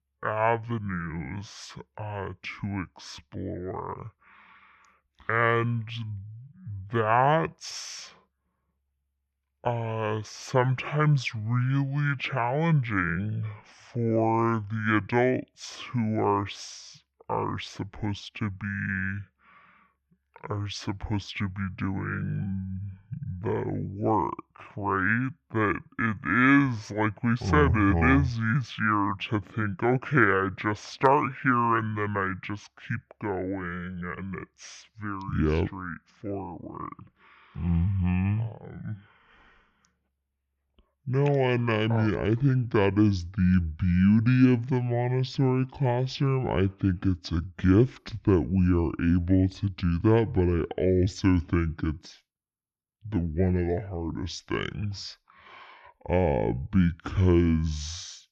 avenues uh, to explore. And that's uh sometimes really challenging for the adults who are are supposed to be are supposed to be doing the work, right? That it is like we said uh-huh. it is easier to think okay, I just start here and then I just keep going and it's very yep. straightforward. Mhm. Um, no, and I mean, I think that is the beauty of the Montessori classroom. I think it's a gift that we are able to do that. But I also think it's the one of the hardest things uh, because